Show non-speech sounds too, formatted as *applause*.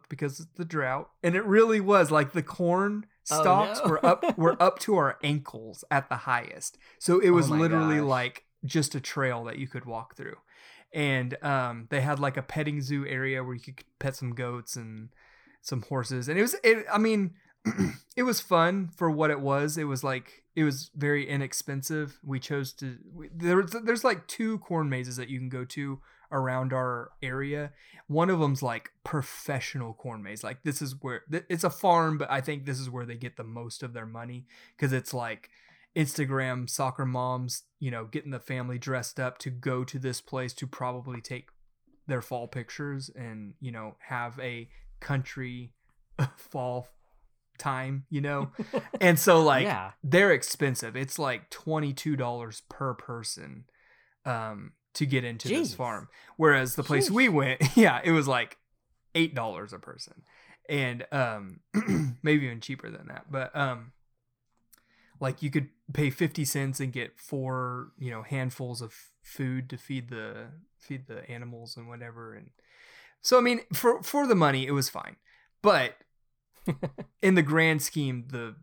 because of the drought," and it really was. Like the corn stalks oh, no. *laughs* were up were up to our ankles at the highest. So it was oh literally gosh. like just a trail that you could walk through and um they had like a petting zoo area where you could pet some goats and some horses and it was it i mean *clears throat* it was fun for what it was it was like it was very inexpensive we chose to there's there's like two corn mazes that you can go to around our area one of them's like professional corn maze like this is where it's a farm but i think this is where they get the most of their money because it's like Instagram soccer moms, you know, getting the family dressed up to go to this place to probably take their fall pictures and, you know, have a country fall time, you know. *laughs* and so like yeah. they're expensive. It's like $22 per person um to get into Jeez. this farm. Whereas the Sheesh. place we went, *laughs* yeah, it was like $8 a person. And um *clears throat* maybe even cheaper than that. But um like you could pay fifty cents and get four, you know, handfuls of food to feed the feed the animals and whatever. And so, I mean, for for the money, it was fine. But *laughs* in the grand scheme, the